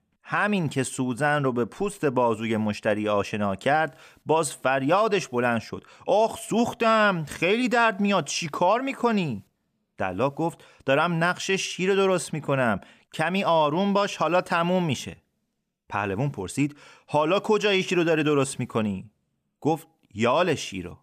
همین که سوزن رو به پوست بازوی مشتری آشنا کرد باز فریادش بلند شد آخ سوختم خیلی درد میاد چی کار میکنی؟ دلا گفت دارم نقش شیر درست میکنم کمی آروم باش حالا تموم میشه پهلوان پرسید حالا کجا شیر رو داره درست میکنی؟ گفت یال شیرو.